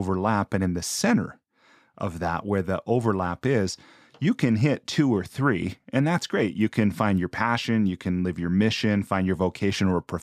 and in the center of that where the overlap is you can hit two or three and that's great you can find your passion you can live your mission find your vocation or